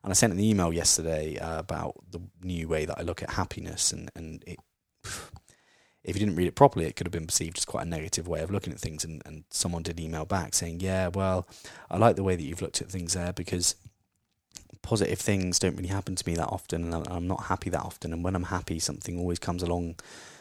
and I sent an email yesterday uh, about the new way that I look at happiness. And, and it, if you didn't read it properly, it could have been perceived as quite a negative way of looking at things. And, and someone did an email back saying, Yeah, well, I like the way that you've looked at things there because positive things don't really happen to me that often. And I'm not happy that often. And when I'm happy, something always comes along